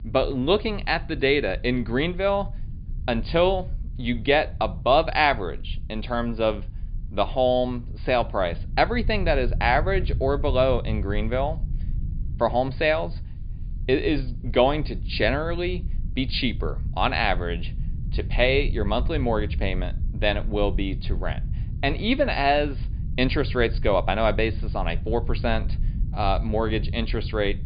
But looking at the data in Greenville, until you get above average in terms of the home sale price, everything that is average or below in Greenville for home sales is going to generally be cheaper on average to pay your monthly mortgage payment than it will be to rent and even as interest rates go up i know i base this on a 4% uh, mortgage interest rate